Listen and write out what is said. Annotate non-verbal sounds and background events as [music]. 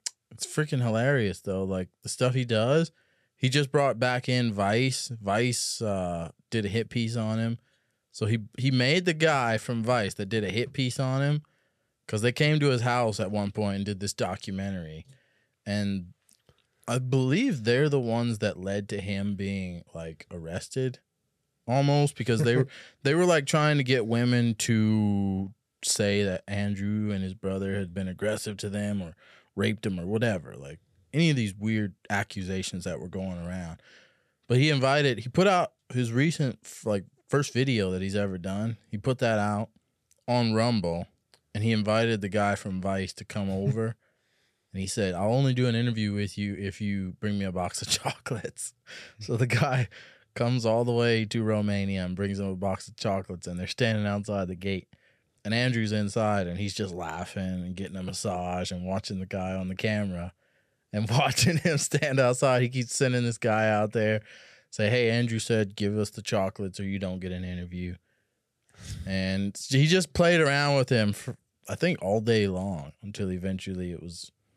It's freaking hilarious, though. Like the stuff he does. He just brought back in Vice. Vice uh, did a hit piece on him, so he he made the guy from Vice that did a hit piece on him, because they came to his house at one point and did this documentary, and I believe they're the ones that led to him being like arrested, almost because they were [laughs] they were like trying to get women to. Say that Andrew and his brother had been aggressive to them or raped him or whatever. Like any of these weird accusations that were going around. But he invited, he put out his recent like first video that he's ever done. He put that out on Rumble and he invited the guy from Vice to come over. [laughs] and he said, I'll only do an interview with you if you bring me a box of chocolates. [laughs] so the guy comes all the way to Romania and brings him a box of chocolates and they're standing outside the gate. And Andrew's inside, and he's just laughing and getting a massage and watching the guy on the camera, and watching him stand outside. He keeps sending this guy out there, say, "Hey, Andrew said, give us the chocolate or you don't get an interview." And he just played around with him, for, I think, all day long until eventually it was,